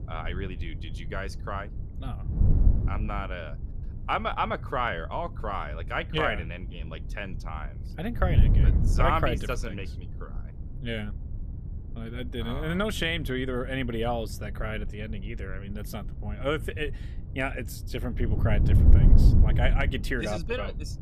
Uh, I really do. Did you guys cry? No, I'm not a. I'm a. I'm a crier. I'll cry. Like I cried yeah. in Endgame like ten times. I didn't cry in Endgame. But zombies doesn't make me cry. Yeah, I, I didn't. Uh. And no shame to either anybody else that cried at the ending either. I mean, that's not the point. Yeah, I mean, it's different people cry at different things. Like I, I get tears up. This out has been. About... A, this has